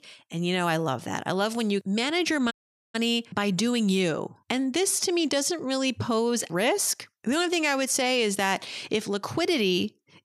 and you know I love that. I love when you manage your money by doing you. And this to me doesn't really pose risk. The only thing I would say is that if liquidity